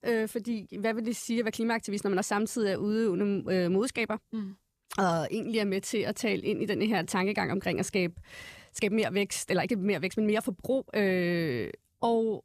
Øh, fordi hvad vil det sige at være klimaaktivist, når man også samtidig er udøvende øh, modskaber? Mm. Og egentlig er med til at tale ind i den her tankegang omkring at skabe, skabe mere vækst, eller ikke mere vækst, men mere forbrug. Øh, og